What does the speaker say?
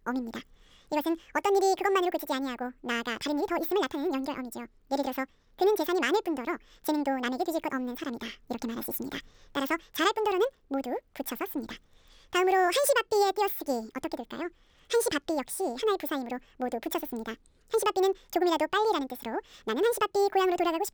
어미입니다. 이것은 어떤 일이 그것만으로 그치지 아니하고 나아가 다른 일이 더 있음을 나타내는 연결 어미지요. 예를 들어서 그는 재산이 많을 뿐더러 재능도 남에게 뒤질 것 없는 사람이다. 이렇게 말할 수 있습니다. 따라서 잘할 뿐더러는 모두 붙여서 씁니다. 다음으로, 한시밥비에 띄어쓰기 어떻게 될까요? 한시밥비 역시 하나의 부사임으로 모두 붙여서 씁니다. 한시밥비는 조금이라도 빨리라는 뜻으로 나는 한시밥비 고향으로 돌아가고